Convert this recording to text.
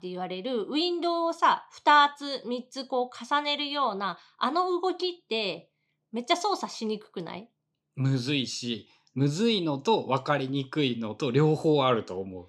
て言われる、ウィンドウをさ、二つ、三つこう重ねるような、あの動きって、めっちゃ操作しにくくないむずいし、むずいのとわかりにくいのと両方あると思う